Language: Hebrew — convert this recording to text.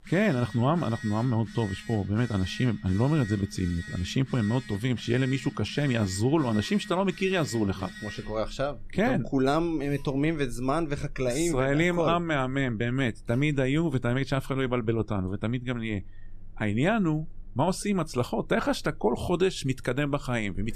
כן אנחנו עם אנחנו עם מאוד טוב יש פה באמת אנשים אני לא אומר את זה בציניות אנשים פה הם מאוד טובים שיהיה למישהו קשה הם יעזרו לו אנשים שאתה לא מכיר יעזור לך כמו שקורה עכשיו כן. כולם הם מתורמים וזמן וחקלאים ישראלים עם מהמם באמת תמיד היו ותמיד שאף אחד לא יבלבל אותנו ותמיד גם נהיה. העניין הוא מה עושים עם הצלחות לך שאתה כל חודש מתקדם בחיים